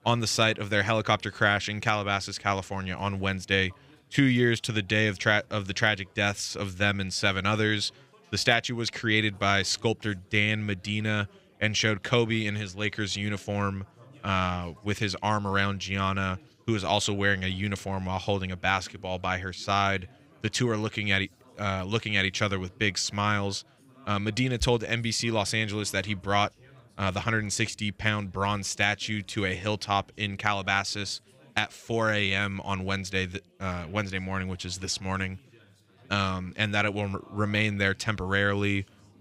on the site of their helicopter crash in Calabasas, California, on Wednesday, two years to the day of, tra- of the tragic deaths of them and seven others. The statue was created by sculptor Dan Medina and showed Kobe in his Lakers uniform uh, with his arm around Gianna, who is also wearing a uniform while holding a basketball by her side. The two are looking at e- uh, looking at each other with big smiles. Uh, Medina told NBC Los Angeles that he brought uh, the 160-pound bronze statue to a hilltop in Calabasas at 4 a.m. on Wednesday th- uh, Wednesday morning, which is this morning, um, and that it will r- remain there temporarily.